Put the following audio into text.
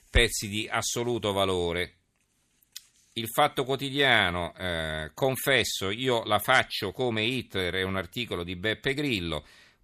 pezzi di assoluto valore. Il fatto quotidiano, eh, confesso, io la faccio come Hitler, è un articolo di Beppe Grillo,